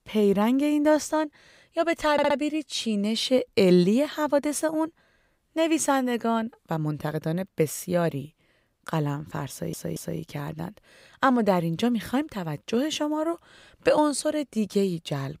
پیرنگ این داستان یا به تعبیری چینش علی حوادث اون نویسندگان و منتقدان بسیاری قلم فرسایی کردند اما در اینجا میخوایم توجه شما رو به عنصر دیگه